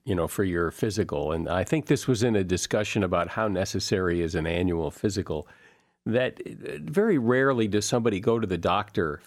you know for your physical and i think this was in a discussion about how necessary is an annual physical that very rarely does somebody go to the doctor